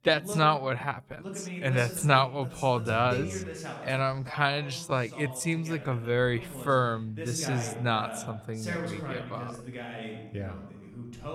That's not what happens. And that's not what Paul does. Yeah. And I'm kind of just like, it seems like a very firm, this is not something that we give up. Yeah.